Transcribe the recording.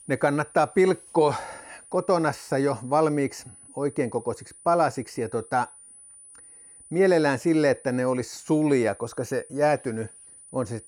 ne kannattaa pilkkoa kotonassa jo valmiiksi oikein kokoisiksi palasiksi. Ja tota, mielellään sille, että ne olisi sulia, koska se jäätynyt on se